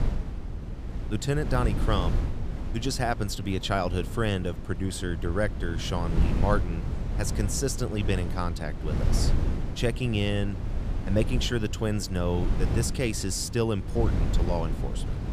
Lieutenant Donnie Crump. Who just happens to be a childhood friend of producer director Sean Lee Martin has consistently been in contact with us, checking in and making sure the twins know that this case is still important to law enforcement.